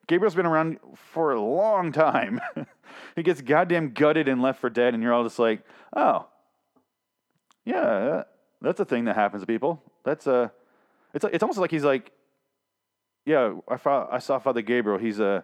gabriel's been around for a long time he gets goddamn gutted and left for dead and you're all just like oh yeah that, that's a thing that happens to people that's a it's, it's almost like he's like, yeah, I, fo- I saw Father Gabriel. He's, uh,